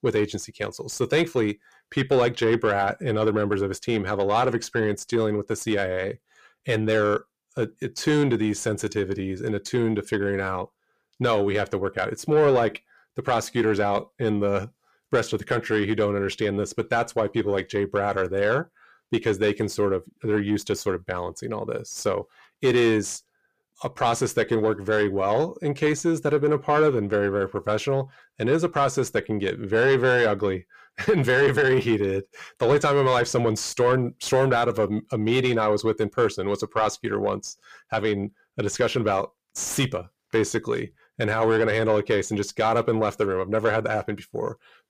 with agency councils. So thankfully, people like Jay Bratt and other members of his team have a lot of experience dealing with the CIA and they're Attuned to these sensitivities and attuned to figuring out, no, we have to work out. It's more like the prosecutors out in the rest of the country who don't understand this, but that's why people like Jay Brad are there because they can sort of, they're used to sort of balancing all this. So it is a process that can work very well in cases that have been a part of and very, very professional. And it is a process that can get very, very ugly. And very, very heated. The only time in my life someone stormed, stormed out of a, a meeting I was with in person was a prosecutor once having a discussion about SIPA, basically, and how we we're going to handle a case and just got up and left the room. I've never had that happen before